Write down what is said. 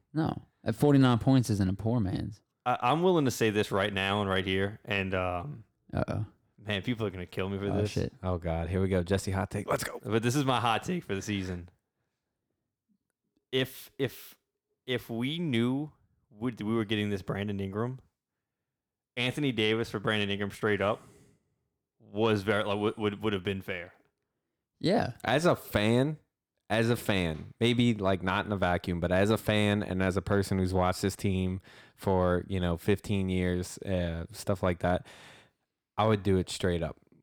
No, at 49 points isn't a poor man's. I'm willing to say this right now and right here, and uh, man, people are going to kill me for oh, this. Shit. Oh god, here we go. Jesse, hot take. Let's go. But this is my hot take for the season. If if if we knew we were getting this Brandon Ingram, Anthony Davis for Brandon Ingram, straight up. Was very like would would have been fair, yeah. As a fan, as a fan, maybe like not in a vacuum, but as a fan and as a person who's watched this team for you know fifteen years, uh, stuff like that, I would do it straight up,